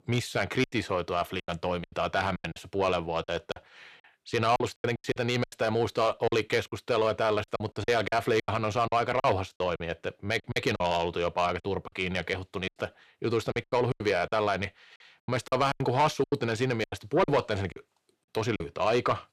missään kritisoitu f toimintaa tähän mennessä puolen vuotta, että siinä alussa tietenkin siitä nimestä ja muusta oli keskustelua ja tällaista, mutta sen jälkeen f on saanut aika rauhassa toimia, että me, mekin ollaan oltu jopa aika turpa kiinni ja kehuttu niistä jutuista, mikä on ollut hyviä ja tällainen, niin on vähän niin kuin hassu uutinen siinä mielessä, että puoli vuotta ensinnäkin tosi lyhyt aika,